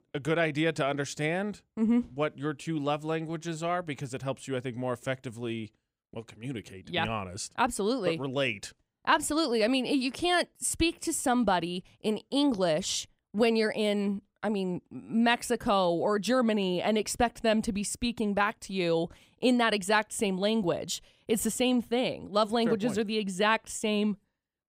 a good idea to understand mm-hmm. what your two love languages are because it helps you, I think, more effectively well communicate to yeah. be honest. Absolutely. But relate. Absolutely. I mean, you can't speak to somebody in English when you're in, I mean, Mexico or Germany and expect them to be speaking back to you in that exact same language. It's the same thing. Love languages are the exact same